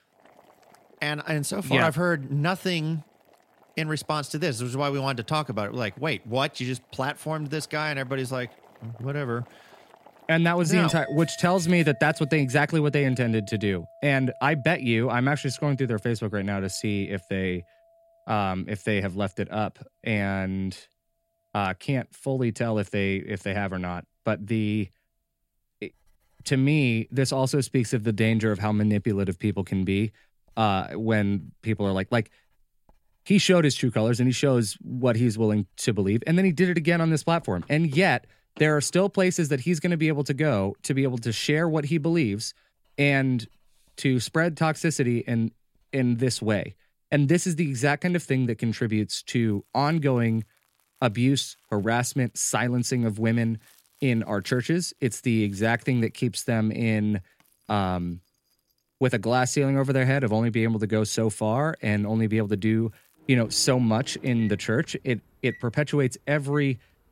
And and so far yeah. I've heard nothing in response to this, this is why we wanted to talk about it. We're like, wait, what? You just platformed this guy, and everybody's like, oh, whatever. And that was no. the entire. Which tells me that that's what they exactly what they intended to do. And I bet you, I'm actually scrolling through their Facebook right now to see if they, um, if they have left it up, and uh, can't fully tell if they if they have or not. But the, to me, this also speaks of the danger of how manipulative people can be uh, when people are like, like. He showed his true colors and he shows what he's willing to believe. And then he did it again on this platform. And yet, there are still places that he's going to be able to go to be able to share what he believes and to spread toxicity in in this way. And this is the exact kind of thing that contributes to ongoing abuse, harassment, silencing of women in our churches. It's the exact thing that keeps them in um with a glass ceiling over their head of only being able to go so far and only be able to do. You know, so much in the church, it, it perpetuates every